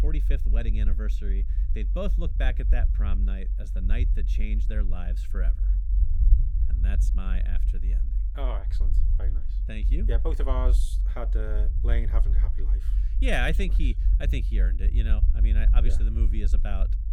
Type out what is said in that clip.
45th wedding anniversary, they'd both look back at that prom night as the night that changed their lives forever. And that's my after the ending. Oh, excellent! Very nice. Thank you. Yeah, both of ours had uh, Lane having a happy life. Yeah, I think nice. he, I think he earned it. You know, I mean, I, obviously yeah. the movie is about.